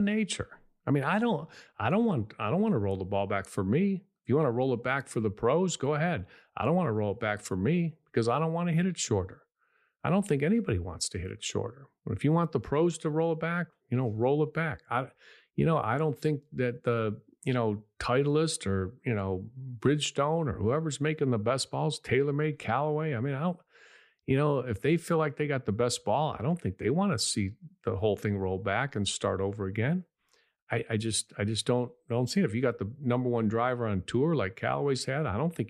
nature. I mean I don't I don't want I don't want to roll the ball back for me. If you want to roll it back for the pros, go ahead. I don't want to roll it back for me because I don't want to hit it shorter. I don't think anybody wants to hit it shorter. But if you want the pros to roll it back, you know, roll it back. I, you know, I don't think that the. You know, Titleist or you know, Bridgestone or whoever's making the best balls, TaylorMade, Callaway. I mean, I don't. You know, if they feel like they got the best ball, I don't think they want to see the whole thing roll back and start over again. I, I just, I just don't don't see it. If you got the number one driver on tour like Callaway's had, I don't